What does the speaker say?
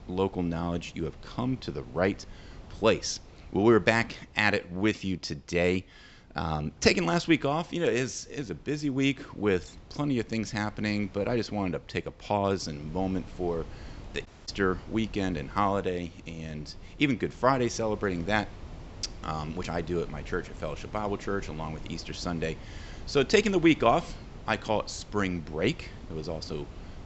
local knowledge, you have come to the right place. Well, we're back at it with you today. Um, taking last week off, you know, it is it is a busy week with plenty of things happening. But I just wanted to take a pause and moment for the Easter weekend and holiday, and even Good Friday, celebrating that, um, which I do at my church, at Fellowship Bible Church, along with Easter Sunday. So taking the week off, I call it spring break. It was also